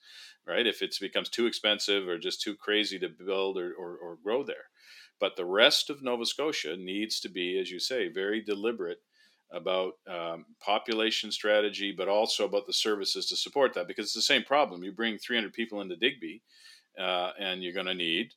right? If it becomes too expensive or just too crazy to build or or, or grow there but the rest of nova scotia needs to be as you say very deliberate about um, population strategy but also about the services to support that because it's the same problem you bring 300 people into digby uh, and you're going to need